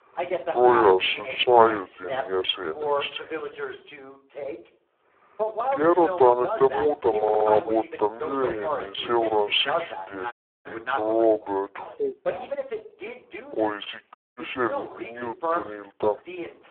Royal Societyn jäseneksi. Kerrotaan, että muutamaa vuotta myöhemmin seuran sihteeri Robert Hooke olisi kyselyt Newtonilta,